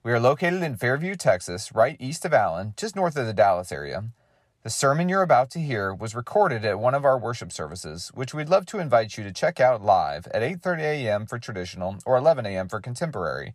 We are located in Fairview, Texas, right east of Allen, just north of the Dallas area. The sermon you're about to hear was recorded at one of our worship services, which we'd love to invite you to check out live at 8:30 a.m. for traditional or 11 a.m. for contemporary